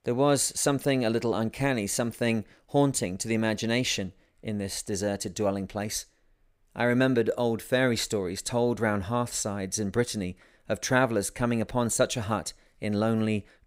there was something a little uncanny, something haunting to the imagination, in this deserted dwelling place. I remembered old fairy stories told round hearthsides in Brittany of travellers coming upon such a hut in lonely,